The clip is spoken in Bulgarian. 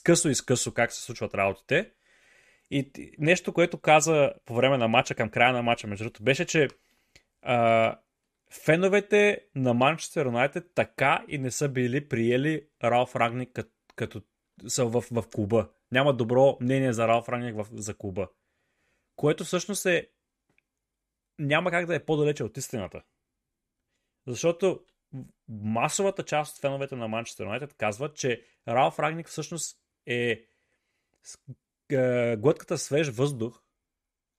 и скъсо как се случват работите. И нещо, което каза по време на мача към края на мача между другото, беше, че а, феновете на Манчестър Юнайтед така и не са били приели Ралф Рагник като, като, са в, в клуба. Няма добро мнение за Ралф Рагник в, за клуба. Което всъщност е. Няма как да е по-далече от истината. Защото Масовата част от феновете на Манчестър Юнайтед казват, че Ралф Рагник всъщност е глътката свеж въздух,